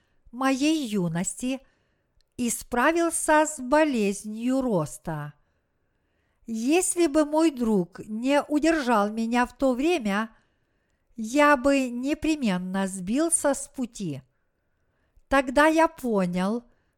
моей юности и справился с болезнью роста. Если бы мой друг не удержал меня в то время, я бы непременно сбился с пути. Тогда я понял,